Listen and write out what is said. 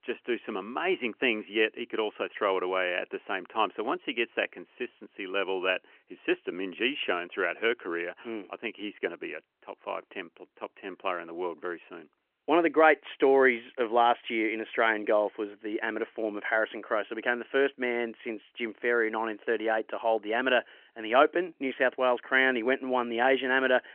just do some amazing things, yet he could also throw it away at the same time. So once he gets that consistency level that his sister Minji's shown throughout her career, mm. I think he's going to be a top five, ten, top ten player in the world very soon. One of the great stories of last year in Australian golf was the amateur form of Harrison Crowe. So he became the first man since Jim Ferry in 1938 to hold the amateur and the open New South Wales crown. He went and won the Asian amateur,